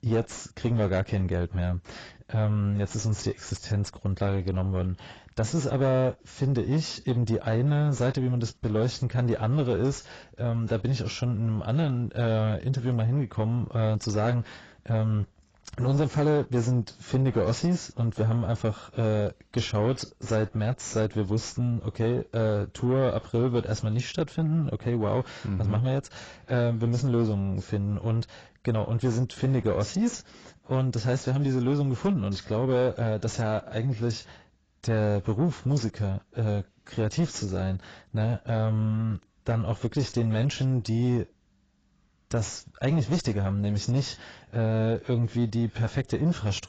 jetzt kriegen wir gar kein Geld mehr. Ähm, jetzt ist uns die Existenzgrundlage genommen worden. Das ist aber, finde ich, eben die eine Seite, wie man das beleuchten kann. Die andere ist, ähm, da bin ich auch schon in einem anderen äh, Interview mal hingekommen, äh, zu sagen, ähm, in unserem Falle, wir sind findige Ossis und wir haben einfach äh, geschaut seit März, seit wir wussten, okay, äh, Tour, April wird erstmal nicht stattfinden, okay, wow, mhm. was machen wir jetzt? Äh, wir müssen Lösungen finden und genau, und wir sind findige Ossis und das heißt, wir haben diese Lösung gefunden und ich glaube, äh, dass ja eigentlich der Beruf Musiker, äh, kreativ zu sein, ne? ähm, dann auch wirklich den Menschen, die das eigentlich Wichtige haben, nämlich nicht äh, irgendwie die perfekte